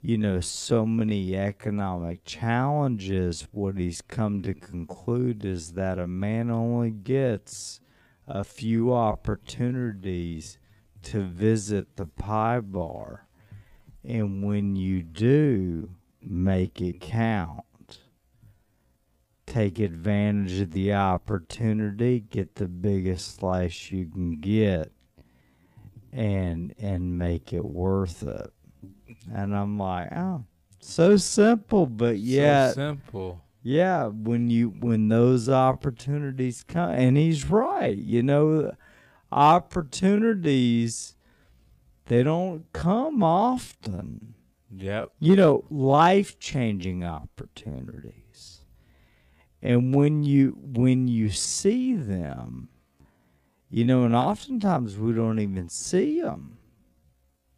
you know, so many economic challenges, what he's come to conclude is that a man only gets a few opportunities to visit the pie bar. And when you do, make it count. Take advantage of the opportunity, get the biggest slice you can get. And, and make it worth it, and I am like, oh, so simple, but yeah, So simple, yeah. When you when those opportunities come, and he's right, you know, opportunities they don't come often. Yep, you know, life changing opportunities, and when you when you see them, you know, and oftentimes we don't even see them,